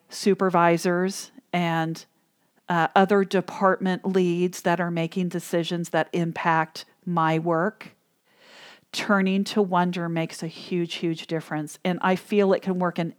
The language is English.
supervisors and uh, other department leads that are making decisions that impact my work. Turning to wonder makes a huge, huge difference, and I feel it can work in.